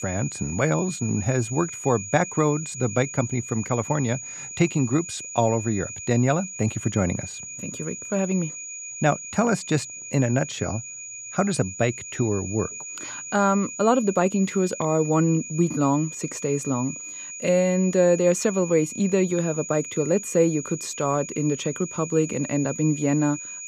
and Wales and has worked for Backroads, the bike company from California, taking groups all over Europe. Daniela, thank you for joining us. Thank you, Rick, for having me. Now, tell us just in a nutshell how does a bike tour work? Um, a lot of the biking tours are one week long, six days long. And uh, there are several ways. Either you have a bike tour. Let's say you could start in the Czech Republic and end up in Vienna.